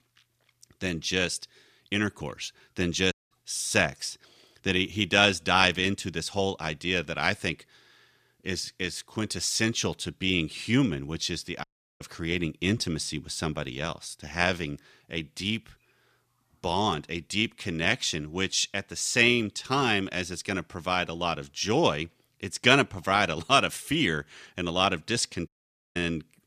than just intercourse than just sex that he, he does dive into this whole idea that i think is is quintessential to being human which is the of creating intimacy with somebody else to having a deep bond a deep connection which at the same time as it's going to provide a lot of joy it's going to provide a lot of fear and a lot of discontent and